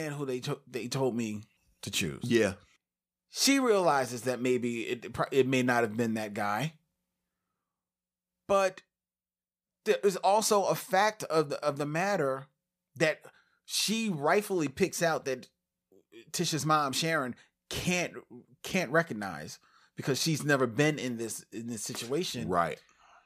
who they they told me to choose. Yeah, she realizes that maybe it it may not have been that guy, but there is also a fact of the of the matter that she rightfully picks out that Tisha's mom Sharon can't can't recognize because she's never been in this in this situation right